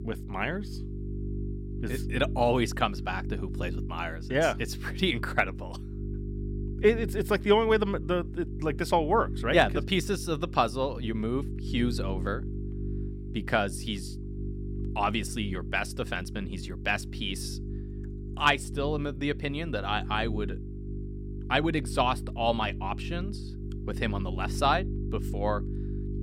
with Myers, Is... it, it always comes back to who plays with Myers. It's, yeah, it's pretty incredible. It, it's it's like the only way the the it, like this all works, right? Yeah, because... the pieces of the puzzle you move Hughes over because he's obviously your best defenseman. He's your best piece. I still am of the opinion that I, I would I would exhaust all my options with him on the left side before.